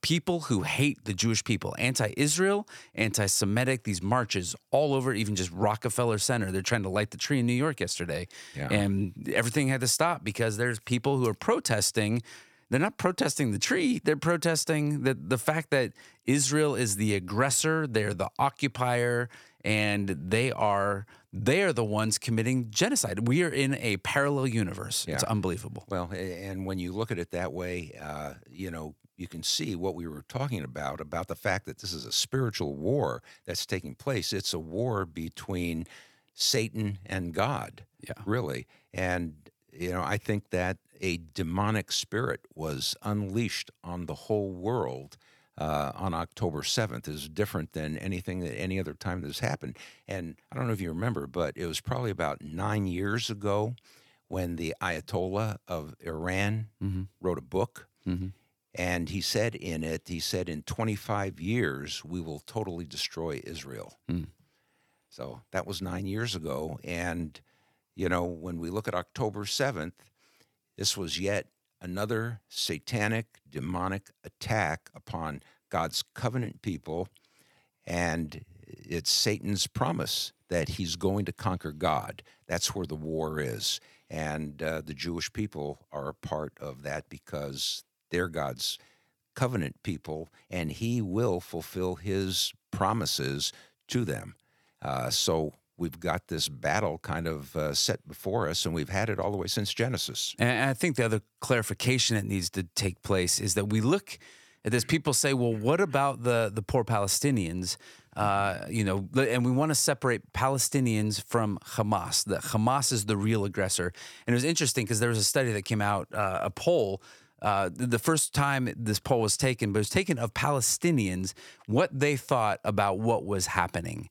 people who hate the Jewish people anti Israel, anti Semitic. These marches all over, even just Rockefeller Center. They're trying to light the tree in New York yesterday, yeah. and everything had to stop because there's people who are protesting they're not protesting the tree they're protesting the, the fact that israel is the aggressor they're the occupier and they are they're the ones committing genocide we're in a parallel universe yeah. it's unbelievable well and when you look at it that way uh, you know you can see what we were talking about about the fact that this is a spiritual war that's taking place it's a war between satan and god yeah really and you know i think that a demonic spirit was unleashed on the whole world uh, on october 7th this is different than anything that any other time this happened and i don't know if you remember but it was probably about nine years ago when the ayatollah of iran mm-hmm. wrote a book mm-hmm. and he said in it he said in 25 years we will totally destroy israel mm. so that was nine years ago and you know when we look at october 7th this was yet another satanic, demonic attack upon God's covenant people. And it's Satan's promise that he's going to conquer God. That's where the war is. And uh, the Jewish people are a part of that because they're God's covenant people and he will fulfill his promises to them. Uh, so, We've got this battle kind of uh, set before us, and we've had it all the way since Genesis. And I think the other clarification that needs to take place is that we look at this, people say, Well, what about the the poor Palestinians? Uh, you know, And we want to separate Palestinians from Hamas, that Hamas is the real aggressor. And it was interesting because there was a study that came out, uh, a poll. Uh, the first time this poll was taken, but it was taken of Palestinians, what they thought about what was happening.